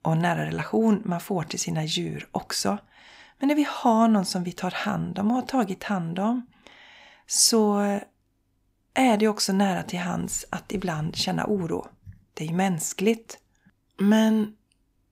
och nära relation man får till sina djur också. Men när vi har någon som vi tar hand om och har tagit hand om så är det också nära till hands att ibland känna oro. Det är ju mänskligt. Men